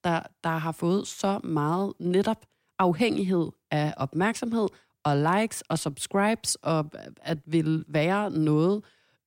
der, der har fået så meget netop afhængighed af opmærksomhed, og likes og subscribes, og at vil være noget